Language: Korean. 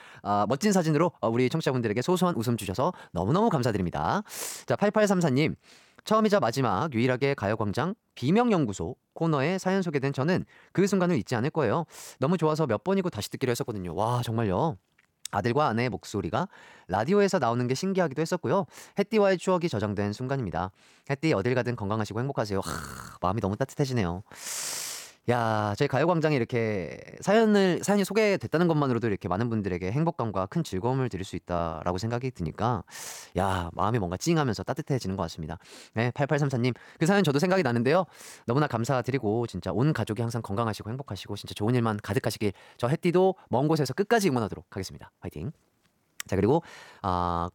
아, 멋진 사진으로 우리 청취자분들에게 소소한 웃음 주셔서 너무너무 감사드립니다. 자8834 님, 처음이자 마지막 유일하게 가요광장 비명연구소 코너에 사연 소개된 저는 그 순간을 잊지 않을 거예요. 너무 좋아서 몇 번이고 다시 듣기로 했었거든요. 와, 정말요. 아들과 아내의 목소리가 라디오에서 나오는 게 신기하기도 했었고요. 햇띠와의 추억이 저장된 순간입니다. 햇띠, 어딜 가든 건강하시고 행복하세요. 하, 마음이 너무 따뜻해지네요. 야, 저희 가요광장에 이렇게 사연을, 사연이 소개됐다는 것만으로도 이렇게 많은 분들에게 행복감과 큰 즐거움을 드릴 수 있다라고 생각이 드니까, 야, 마음이 뭔가 찡하면서 따뜻해지는 것 같습니다. 네, 8834님, 그 사연 저도 생각이 나는데요. 너무나 감사드리고, 진짜 온 가족이 항상 건강하시고 행복하시고, 진짜 좋은 일만 가득하시길, 저 햇띠도 먼 곳에서 끝까지 응원하도록 하겠습니다. 화이팅 자, 그리고 아,